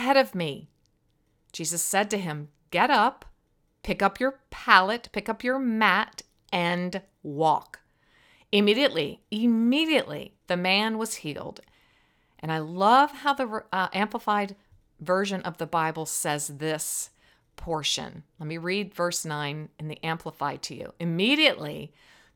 of me. Jesus said to him, Get up, pick up your pallet, pick up your mat, and walk. Immediately, immediately, the man was healed. And I love how the uh, Amplified Version of the Bible says this portion. Let me read verse 9 in the amplified to you. Immediately